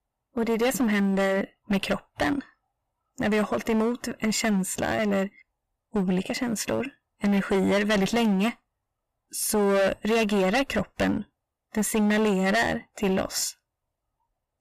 Och Det är det som händer med kroppen. När vi har hållit emot en känsla, eller olika känslor, energier väldigt länge så reagerar kroppen. Den signalerar till oss.